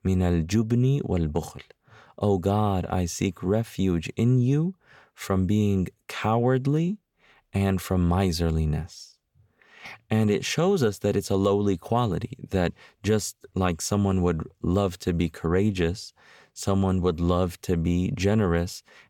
minal jubni wal bukhl. Oh God, I seek refuge in you from being cowardly and from miserliness. And it shows us that it's a lowly quality, that just like someone would love to be courageous. Someone would love to be generous